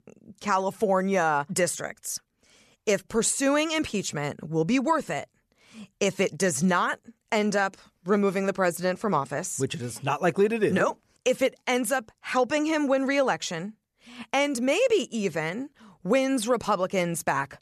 California districts if pursuing impeachment will be worth it if it does not end up removing the president from office. Which it is not likely to do. Nope. If it ends up helping him win reelection and maybe even wins Republicans back